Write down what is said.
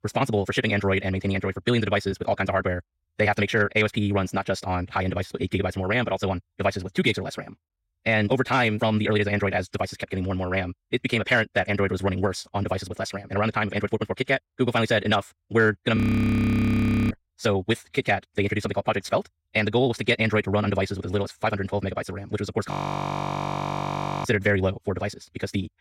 responsible for shipping Android and maintaining Android for billions of devices with all kinds of hardware, they have to make sure AOSP runs not just on high end devices with eight gigabytes or more RAM, but also on devices with two gigs or less RAM. And over time, from the early days of Android, as devices kept getting more and more RAM, it became apparent that Android was running worse on devices with less RAM. And around the time of Android 4.4 KitKat, Google finally said enough. We're gonna hardware. So with KitKat, they introduced something called Project Svelte, and the goal was to get Android to run on devices with as little as 512 megabytes of RAM, which was, of course, common considered very low for devices because the